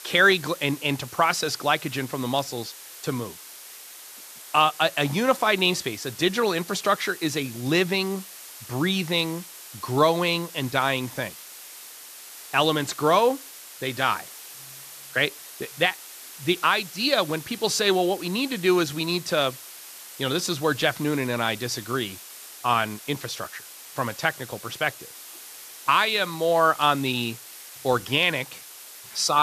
carry gl- and, and to process glycogen from the muscles to move uh, a, a unified namespace a digital infrastructure is a living breathing growing and dying thing elements grow they die right that the idea when people say well what we need to do is we need to you know this is where Jeff Noonan and I disagree on infrastructure from a technical perspective i am more on the organic